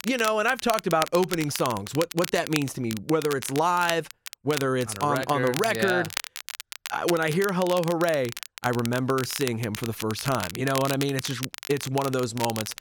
you know, and I've talked about opening songs, what what that means to me, whether it's live, whether it's on on, on the record, yeah. I, when I hear "Hello Hooray." i remember seeing him for the first time you know what i mean it's just it's one of those moments